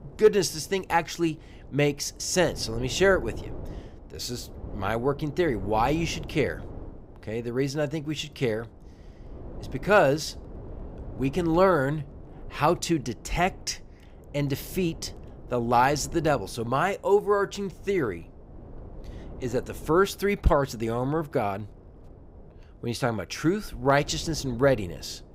goodness, this thing actually makes sense. So let me share it with you. This is my working theory why you should care. Okay. The reason I think we should care is because we can learn how to detect and defeat the lies of the devil. So, my overarching theory. Is that the first three parts of the armor of God, when he's talking about truth, righteousness, and readiness,